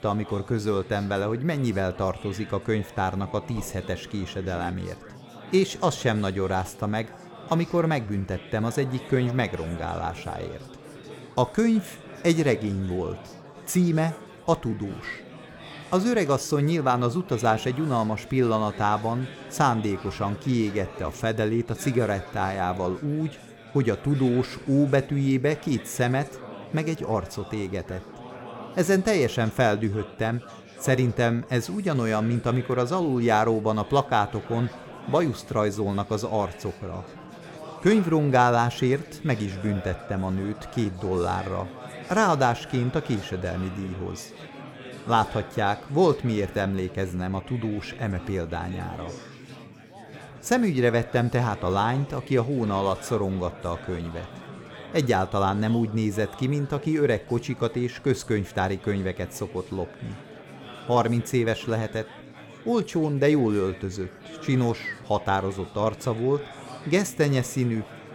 amikor közöltem vele, hogy mennyivel tartozik a könyvtárnak a tíz hetes késedelemért. És az sem nagyon rázta meg, amikor megbüntettem az egyik könyv megrongálásáért. A könyv egy regény volt. Címe a tudós. Az öregasszony nyilván az utazás egy unalmas pillanatában szándékosan kiégette a fedelét a cigarettájával úgy, hogy a tudós o betűjébe két szemet meg egy arcot égetett. Ezen teljesen feldühödtem. Szerintem ez ugyanolyan, mint amikor az aluljáróban a plakátokon bajuszt rajzolnak az arcokra. Könyvrongálásért meg is büntettem a nőt két dollárra. Ráadásként a késedelmi díjhoz. Láthatják, volt miért emlékeznem a tudós eme példányára. Szemügyre vettem tehát a lányt, aki a hóna alatt szorongatta a könyvet egyáltalán nem úgy nézett ki, mint aki öreg kocsikat és közkönyvtári könyveket szokott lopni. Harminc éves lehetett, olcsón, de jól öltözött, csinos, határozott arca volt, gesztenye színű,